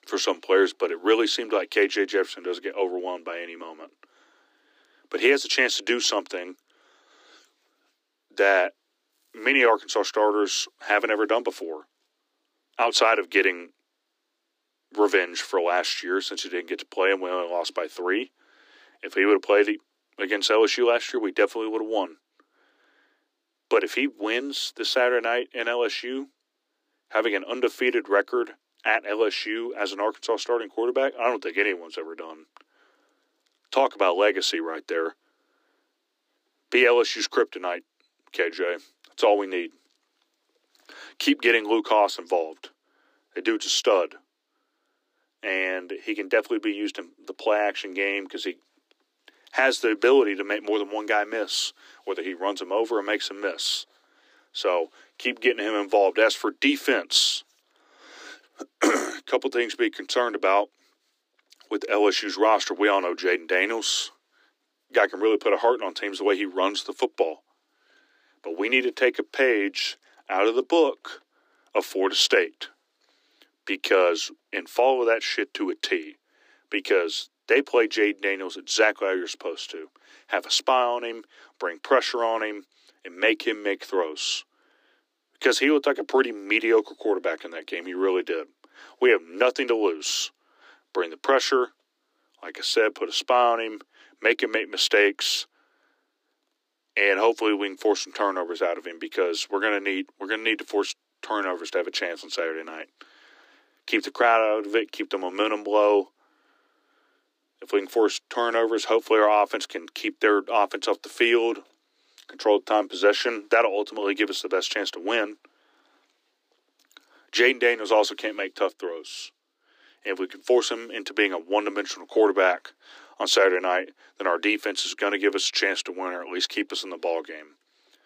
for some players, but it really seemed like KJ Jefferson doesn't get overwhelmed by any moment. But he has a chance to do something that many Arkansas starters haven't ever done before, outside of getting revenge for last year since he didn't get to play and we only lost by three. If he would have played against LSU last year, we definitely would have won. But if he wins this Saturday night in LSU, Having an undefeated record at LSU as an Arkansas starting quarterback—I don't think anyone's ever done. Talk about legacy, right there. Be LSU's kryptonite, KJ. That's all we need. Keep getting Luke Hoss involved. The dude's a stud, and he can definitely be used in the play-action game because he has the ability to make more than one guy miss, whether he runs him over or makes him miss. So. Keep getting him involved. As for defense, a couple things to be concerned about with LSU's roster. We all know Jaden Daniels. Guy can really put a heart in on teams the way he runs the football. But we need to take a page out of the book of Florida State because and follow that shit to a T because they play Jaden Daniels exactly how you're supposed to. Have a spy on him, bring pressure on him, and make him make throws. Because he looked like a pretty mediocre quarterback in that game. He really did. We have nothing to lose. Bring the pressure. Like I said, put a spy on him, make him make mistakes, and hopefully we can force some turnovers out of him because we're gonna need we're gonna need to force turnovers to have a chance on Saturday night. Keep the crowd out of it, keep the momentum low. If we can force turnovers, hopefully our offense can keep their offense off the field. Controlled time possession that'll ultimately give us the best chance to win. Jaden Daniels also can't make tough throws, and if we can force him into being a one-dimensional quarterback on Saturday night, then our defense is going to give us a chance to win or at least keep us in the ball game.